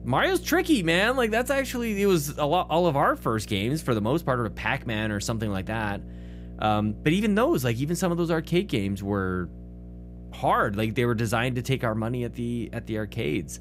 Mario's tricky, man. Like that's actually it was a lot all of our first games for the most part were a Pac-Man or something like that. Um but even those, like even some of those arcade games were hard. Like they were designed to take our money at the at the arcades.